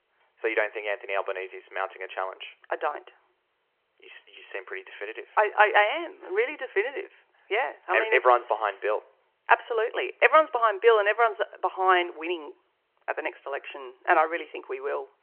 So you don't think Anthony Albanese is mounting a challenge? I don't. You you seem pretty definitive. I, I, I am. I'm really definitive. Yeah. I and mean, everyone's behind Bill. Absolutely, everyone's behind Bill, and everyone's behind winning at the next election. And I really think we will.